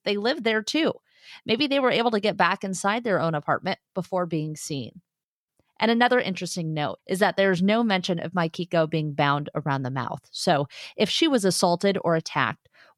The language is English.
they lived there too. Maybe they were able to get back inside their own apartment before being seen. And another interesting note is that there's no mention of Maikiko being bound around the mouth. So, if she was assaulted or attacked,